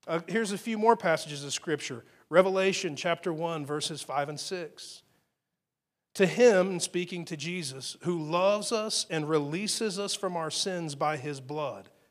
uh, here's a few more passages of scripture revelation chapter 1 verses 5 and 6 to him speaking to Jesus who loves us and releases us from our sins by his blood